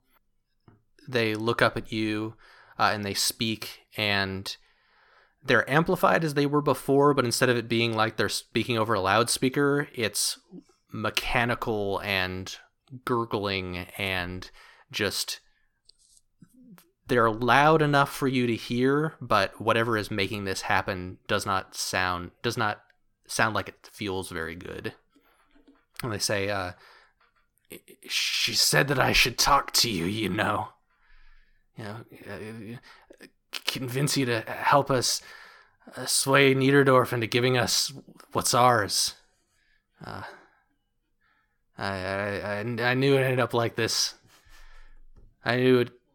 They look up at you uh, and they speak and they're amplified as they were before but instead of it being like they're speaking over a loudspeaker it's mechanical and gurgling and just they're loud enough for you to hear but whatever is making this happen does not sound does not sound like it feels very good And they say uh she said that i should talk to you you know you know convince you to help us sway niederdorf into giving us what's ours uh I, I, I, I knew it ended up like this. I knew it,